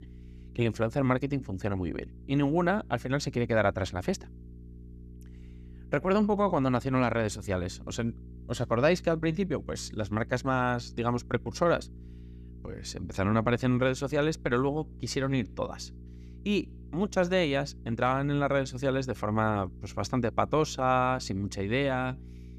que el influencer marketing funciona muy bien. Y ninguna al final se quiere quedar atrás en la fiesta. Recuerda un poco cuando nacieron las redes sociales. Os, en, ¿Os acordáis que al principio, pues las marcas más, digamos, precursoras, pues empezaron a aparecer en redes sociales, pero luego quisieron ir todas. Y muchas de ellas entraban en las redes sociales de forma pues, bastante patosa, sin mucha idea,